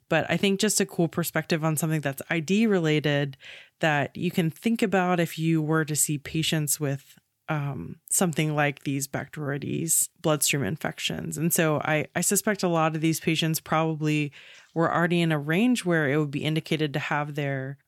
but i think just a cool perspective on something that's id related that you can think about if you were to see patients with um, something like these bacteroides bloodstream infections and so I, I suspect a lot of these patients probably were already in a range where it would be indicated to have their